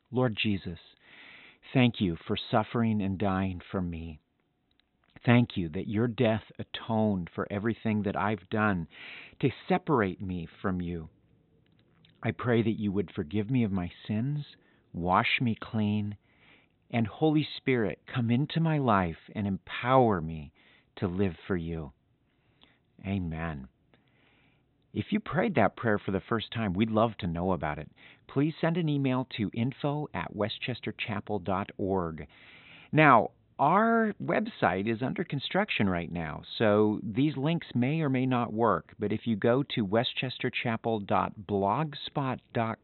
Lord Jesus, thank you for suffering and dying for me. Thank you that your death atoned for everything that I've done to separate me from you. I pray that you would forgive me of my sins, wash me clean, and Holy Spirit, come into my life and empower me. To live for you. Amen. If you prayed that prayer for the first time, we'd love to know about it. Please send an email to info at westchesterchapel.org. Now, our website is under construction right now, so these links may or may not work, but if you go to